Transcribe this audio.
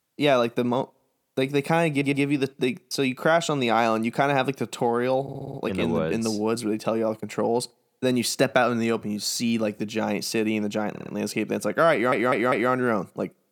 Yeah, like the mo, like they kind of give you the. They, so you crash on the island. You kind of have like tutorial, like in the, in, the, in the woods where they tell you all the controls. And then you step out in the open. You see like the giant city and the giant landscape. And it's like all right. You're on your own. Like